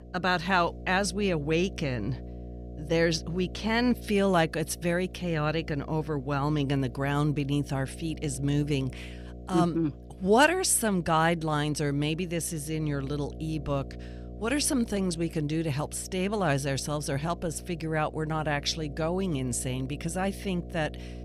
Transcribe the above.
about how as we awaken, there's we can feel like it's very chaotic and overwhelming, and the ground beneath our feet is moving. Um, mm-hmm. what are some guidelines, or maybe this is in your little ebook? What are some things we can do to help stabilize ourselves or help us figure out we're not actually going insane? Because I think that